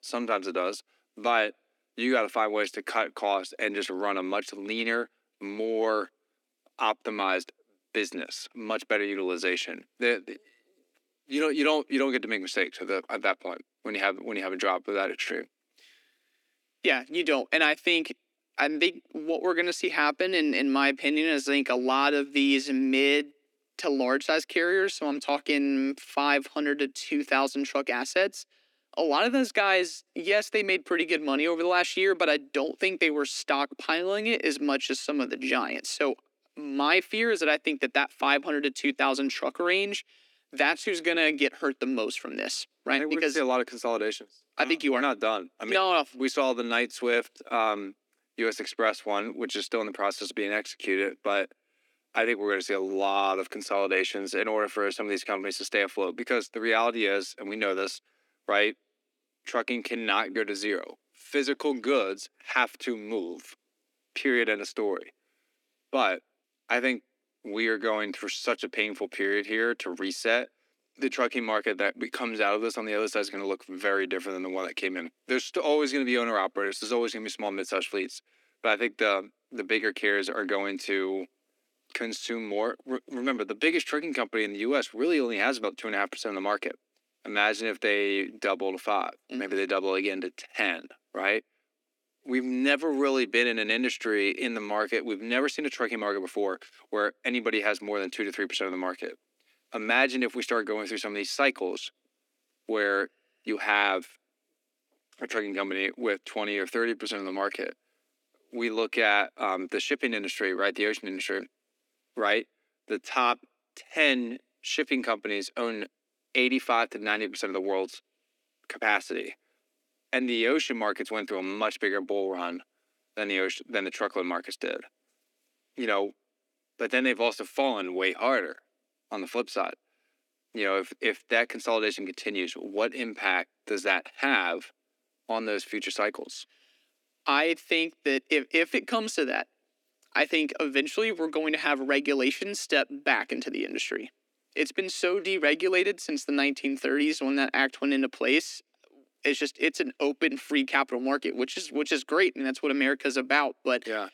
sometimes it does, but you got to find ways to cut costs and just run a much leaner, more optimized business, much better utilization. The, the you don't know, you don't you don't get to make mistakes at that point when you have when you have a job of that extreme. Yeah, you don't. And I think I think what we're going to see happen, in in my opinion, is I think a lot of these mid to large size carriers. So I'm talking 500 to 2,000 truck assets. A lot of those guys, yes, they made pretty good money over the last year, but I don't think they were stockpiling it as much as some of the giants. So my fear is that I think that that 500 to 2,000 truck range. That's who's gonna get hurt the most from this, right? I think because we're gonna see a lot of consolidations. I, I think you are we're not done. I mean know. we saw the Night Swift um, US Express one, which is still in the process of being executed, but I think we're gonna see a lot of consolidations in order for some of these companies to stay afloat because the reality is, and we know this, right? Trucking cannot go to zero. Physical goods have to move. Period end of story. But I think we are going through such a painful period here to reset the trucking market. That we, comes out of this on the other side is going to look very different than the one that came in. There's st- always going to be owner operators. There's always going to be small mid mid-sized fleets. But I think the the bigger carriers are going to consume more. R- remember, the biggest trucking company in the U.S. really only has about two and a half percent of the market. Imagine if they doubled to five. Mm-hmm. Maybe they double again to ten. Right we've never really been in an industry in the market we've never seen a trucking market before where anybody has more than 2 to 3 percent of the market imagine if we start going through some of these cycles where you have a trucking company with 20 or 30 percent of the market we look at um, the shipping industry right the ocean industry right the top 10 shipping companies own 85 to 90 percent of the world's capacity and the ocean markets went through a much bigger bull run than the, ocean, than the truckload markets did. You know, But then they've also fallen way harder on the flip side. You know, if, if that consolidation continues, what impact does that have on those future cycles?: I think that if, if it comes to that, I think eventually we're going to have regulation step back into the industry. It's been so deregulated since the 1930s when that act went into place it's just it's an open free capital market which is which is great I And mean, that's what america's about but yeah.